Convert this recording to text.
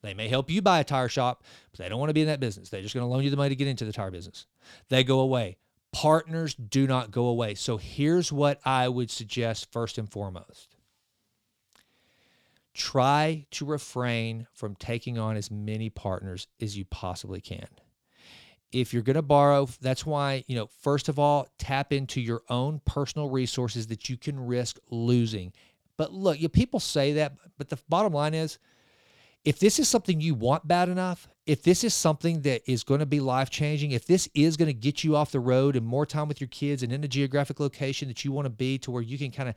They may help you buy a tire shop, but they don't want to be in that business. They're just going to loan you the money to get into the tire business. They go away. Partners do not go away. So here's what I would suggest first and foremost. Try to refrain from taking on as many partners as you possibly can if you're going to borrow that's why you know first of all tap into your own personal resources that you can risk losing but look you know, people say that but the bottom line is if this is something you want bad enough if this is something that is going to be life changing if this is going to get you off the road and more time with your kids and in a geographic location that you want to be to where you can kind